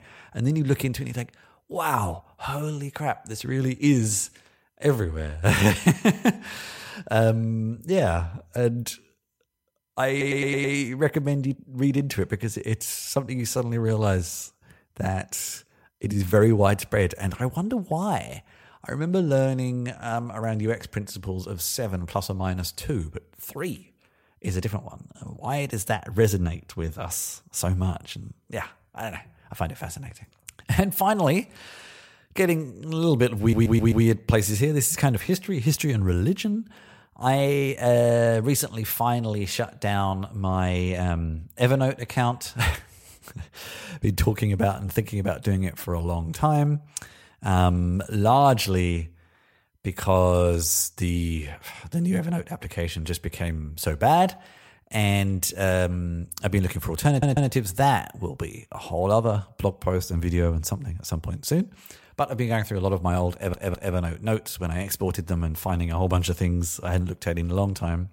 And then you look into it and you think, Wow, holy crap, this really is everywhere. Yeah. um, yeah. And I recommend you read into it because it's something you suddenly realize that it is very widespread. And I wonder why. I remember learning um, around UX principles of seven plus or minus two, but three is a different one. Why does that resonate with us so much? And yeah, I don't know. I find it fascinating. And finally, getting a little bit of weird places here. This is kind of history, history, and religion. I uh, recently finally shut down my um, Evernote account. Been talking about and thinking about doing it for a long time. Um, largely. Because the, the new Evernote application just became so bad. And um, I've been looking for alternatives. That will be a whole other blog post and video and something at some point soon. But I've been going through a lot of my old Evernote notes when I exported them and finding a whole bunch of things I hadn't looked at in a long time.